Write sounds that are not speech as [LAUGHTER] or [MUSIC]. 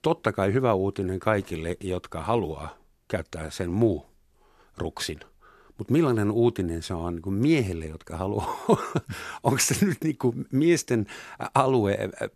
totta kai hyvä uutinen kaikille, jotka haluaa Käyttää sen muu ruksin, mutta millainen uutinen se on niin miehelle, jotka haluaa, [LAUGHS] onko se nyt niin kuin miesten alue